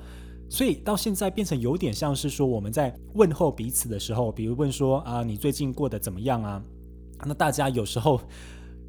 ，所以到现在变成有点像是说我们在问候彼此的时候，比如问说啊、呃、你最近过得怎么样啊？那大家有时候